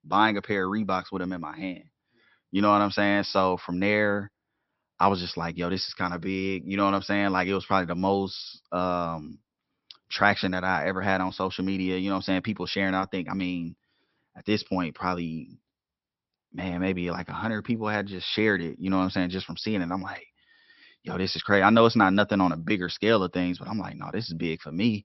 buying a pair of Reeboks with them in my hand. You know what I'm saying? So from there, I was just like, yo, this is kind of big. You know what I'm saying? Like it was probably the most um traction that I ever had on social media. You know what I'm saying? People sharing. I think, I mean, at this point, probably man, maybe like a hundred people had just shared it. You know what I'm saying? Just from seeing it, I'm like. Yo, this is crazy. I know it's not nothing on a bigger scale of things, but I'm like, no, this is big for me.